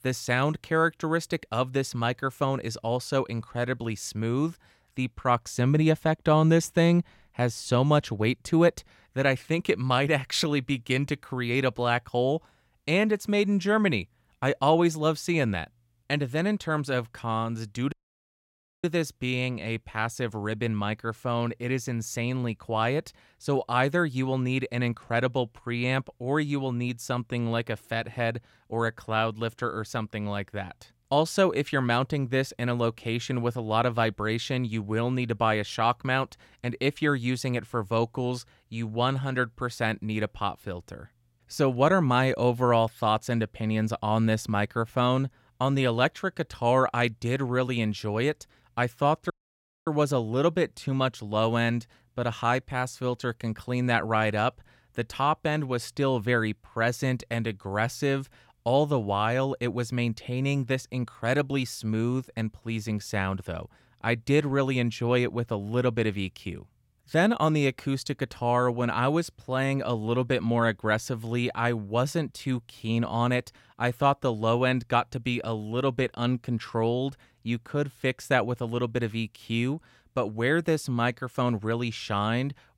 The sound characteristic of this microphone is also incredibly smooth. The proximity effect on this thing has so much weight to it that I think it might actually begin to create a black hole. And it's made in Germany. I always love seeing that. And then, in terms of cons, due to this being a passive ribbon microphone, it is insanely quiet. So, either you will need an incredible preamp, or you will need something like a FET head or a cloud lifter or something like that. Also, if you're mounting this in a location with a lot of vibration, you will need to buy a shock mount. And if you're using it for vocals, you 100% need a pop filter. So, what are my overall thoughts and opinions on this microphone? On the electric guitar, I did really enjoy it. I thought there was a little bit too much low end, but a high pass filter can clean that right up. The top end was still very present and aggressive, all the while, it was maintaining this incredibly smooth and pleasing sound, though. I did really enjoy it with a little bit of EQ. Then on the acoustic guitar, when I was playing a little bit more aggressively, I wasn't too keen on it. I thought the low end got to be a little bit uncontrolled. You could fix that with a little bit of EQ, but where this microphone really shined